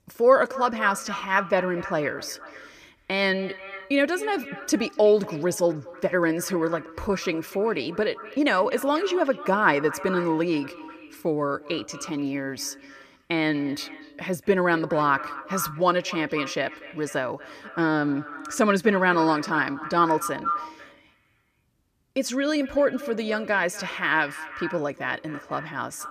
for a clubhouse to have veteran players. And, you know, it doesn't have to be old, grizzled veterans who are like pushing 40, but, it, you know, as long as you have a guy that's been in the league for eight to 10 years and, has been around the block, has won a championship, Rizzo. Um, someone who's been around a long time, Donaldson. It's really important for the young guys to have people like that in the clubhouse.